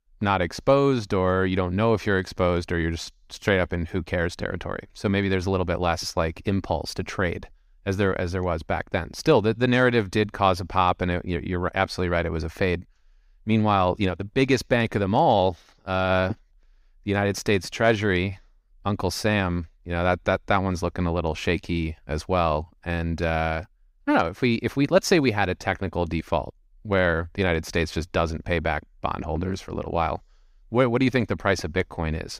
not exposed, or you don't know if you're exposed, or you're just straight up in who cares territory. So maybe there's a little bit less like impulse to trade as there as there was back then. Still, the, the narrative did cause a pop, and it, you're absolutely right; it was a fade. Meanwhile, you know the biggest bank of them all, uh, the United States Treasury, Uncle Sam. You know, that, that, that one's looking a little shaky as well. And uh, I don't know, if we if we let's say we had a technical default where the United States just doesn't pay back bondholders for a little while. what, what do you think the price of Bitcoin is